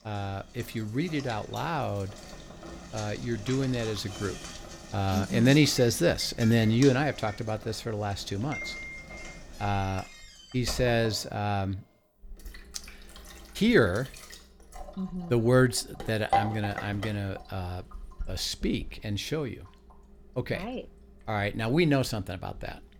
if you read it out loud uh, you're doing that as a group uh, mm-hmm. and then he says this and then you and I have talked about this for the last two months uh, he says, um, hear mm-hmm. the words that i'm gonna i'm gonna uh, speak and show you okay right. all right now we know something about that